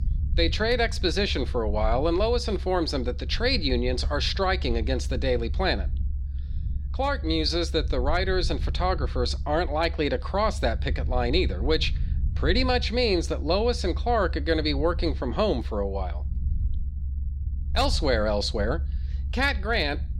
They trade exposition for a while and Lois informs him that the trade unions are striking against the Daily Planet. Clark muses that the writers and photographers aren't likely to cross that picket line either, which pretty much means that Lois and Clark are going to be working from home for a while. Elsewhere, elsewhere, Cat Grant